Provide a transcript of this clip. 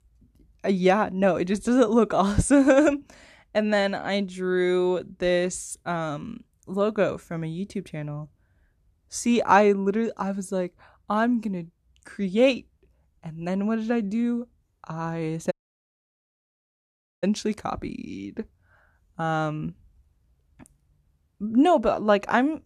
yeah no it just doesn't look awesome and then I drew this um logo from a YouTube channel see I literally I was like I'm gonna create and then what did I do I essentially copied um no but like I'm